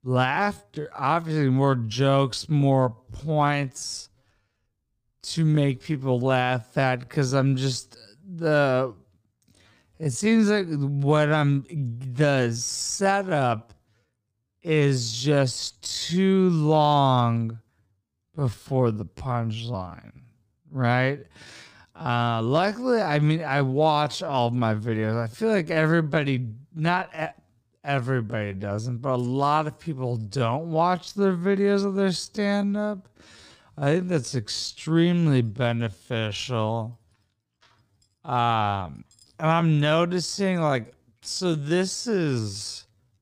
Laughter, obviously, more jokes, more points to make people laugh That because I'm just the it seems like what I'm the setup is just too long before the punchline, right? Uh, luckily, I mean, I watch all my videos, I feel like everybody not everybody doesn't, but a lot of people don't watch their videos of their stand up. I think that's extremely beneficial. Um, and I'm noticing like, so this is